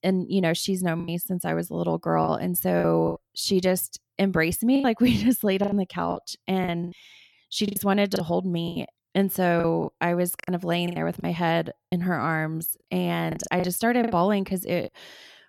and you know she's known me since I was a little girl and so she just embraced me. Like, we just laid on the couch and she just wanted to hold me. And so I was kind of laying there with my head in her arms. And I just started bawling because it